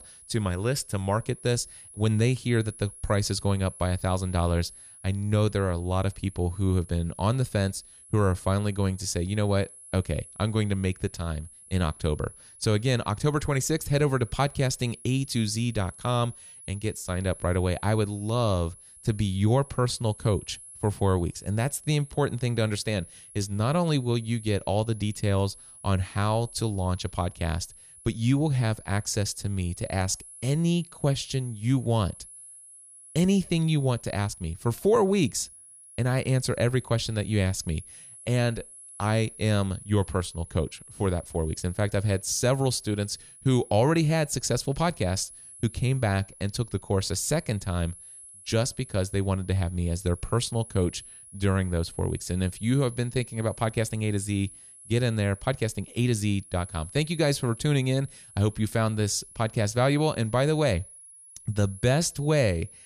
to my list to market this. When they hear that the price is going up by $1,000, I know there are a lot of people who have been on the fence who are finally going to say, you know what? okay i'm going to make the time in october so again october 26th head over to podcastinga2z.com and get signed up right away i would love to be your personal coach for 4 weeks and that's the important thing to understand is not only will you get all the details on how to launch a podcast but you will have access to me to ask any question you want anything you want to ask me for 4 weeks and i answer every question that you ask me and I am your personal coach for that four weeks. In fact, I've had several students who already had successful podcasts who came back and took the course a second time just because they wanted to have me as their personal coach during those four weeks. And if you have been thinking about podcasting A to Z, get in there, podcastingatoz.com. Thank you guys for tuning in. I hope you found this podcast valuable. And by the way, the best way